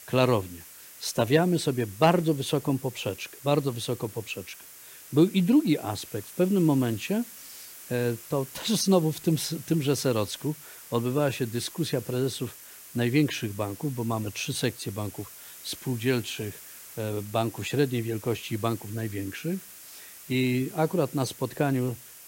klarownie. Stawiamy sobie bardzo wysoką poprzeczkę, bardzo wysoką poprzeczkę. Był i drugi aspekt. W pewnym momencie. To też znowu w tym, tymże Serocku odbywała się dyskusja prezesów największych banków, bo mamy trzy sekcje banków spółdzielczych, banków średniej wielkości i banków największych. I akurat na spotkaniu